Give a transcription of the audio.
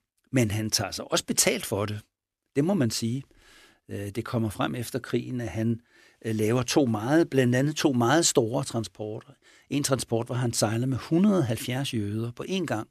men han tager sig også betalt for det. Det må man sige. Øh, det kommer frem efter krigen, at han øh, laver to meget, blandt andet to meget store transporter. En transport, hvor han sejler med 170 jøder på én gang.